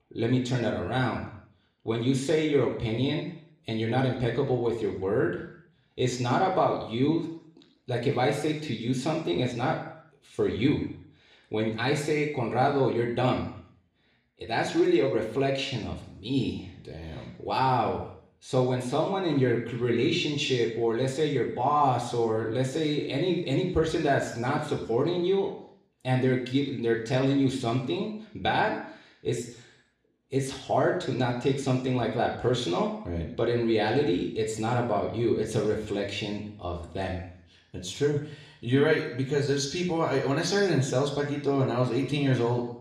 let me turn that around. When you say your opinion and you're not impeccable with your word, it's not about you. Like, if I say to you something, it's not for you. When I say, Conrado, you're dumb, that's really a reflection of me. Damn. Wow so when someone in your relationship or let's say your boss or let's say any, any person that's not supporting you and they're giving they're telling you something bad it's it's hard to not take something like that personal right but in reality it's not about you it's a reflection of them it's true, you're right. Because there's people. I when I started in sales, Paquito, and I was 18 years old,